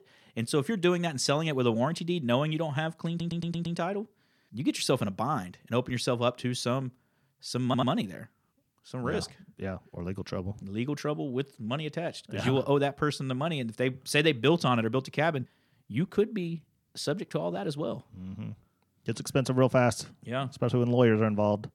and so if you're doing that and selling it with a warranty deed knowing you don't have clean title you get yourself in a bind and open yourself up to some some money there some risk yeah, yeah. or legal trouble legal trouble with money attached yeah. you will owe that person the money and if they say they built on it or built a cabin you could be subject to all that as well mm-hmm. it's expensive real fast yeah especially when lawyers are involved